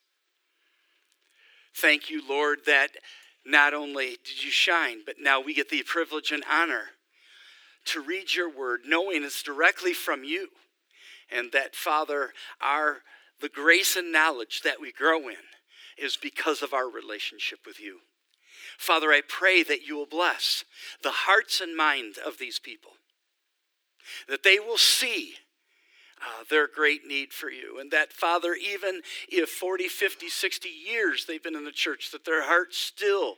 Thank you, Lord, that not only did you shine but now we get the privilege and honor to read your word knowing it's directly from you and that father our the grace and knowledge that we grow in is because of our relationship with you father i pray that you will bless the hearts and minds of these people that they will see uh, their great need for you. And that, Father, even if 40, 50, 60 years they've been in the church, that their heart still,